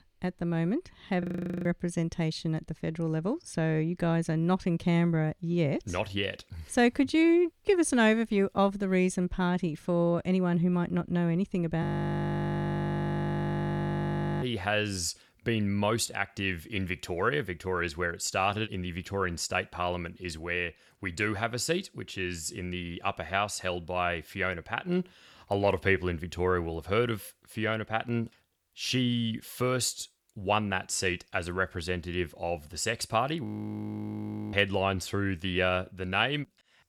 at the moment have representation at the federal level so you guys are not in canberra yet not yet so could you give us an overview of the reason party for anyone who might not know anything about party has been most active in Victoria Victoria is where it started in the Victorian state Parliament is where we do have a seat which is in the upper house held by Fiona Patton a lot of people in Victoria will have heard of Fiona Patton she first won that seat as a representative of the sex party which headlines through the uh, the name